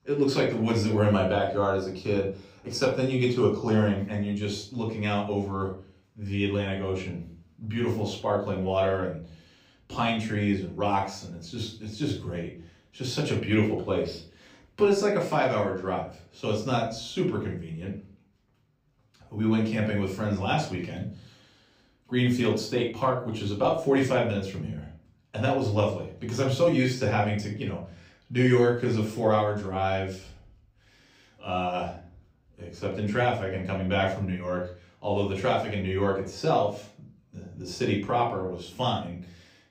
It looks like the woods that were in my backyard as a kid. Except then you get to a clearing and you're just looking out over the Atlantic Ocean. Beautiful, sparkling water and pine trees and rocks and it's just it's just great. It's just such a beautiful place. But it's like a five-hour drive, so it's not super convenient. We went camping with friends last weekend, Greenfield State Park, which is about forty-five minutes from here, and that was lovely because I'm so used to having to, you know, New York is a four-hour drive, uh, except in traffic and coming back from New York. Although the traffic in New York itself, the, the city proper, was fine.